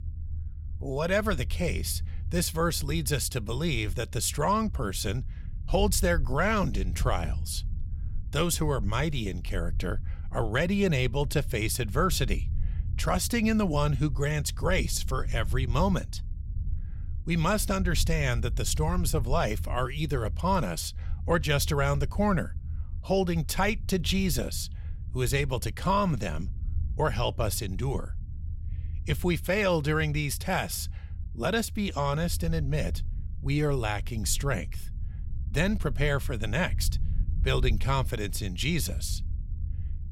whatever the case this verse leads us to believe that the strong person holds their ground in trials those who are mighty in character are ready and able to face adversity trusting in the one who grants grace for every moment we must understand that the storms of life are either upon us or just around the corner holding tight to jesus who is able to calm them or help us endure if we fail during these tests let us be honest and admit we are lacking strength then prepare for the next building confidence in jesus